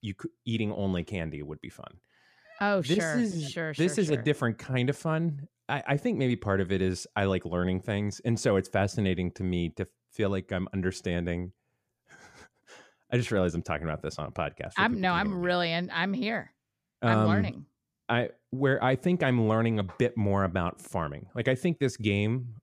you eating only candy would be fun. Oh, this sure. Sure. Sure. This sure, is sure. a different kind of fun. I, I think maybe part of it is I like learning things, and so it's fascinating to me to feel like I'm understanding. I just realized I'm talking about this on a podcast. I'm no. I'm think. really in. I'm here. I'm um, learning. I. Where I think I'm learning a bit more about farming. Like, I think this game,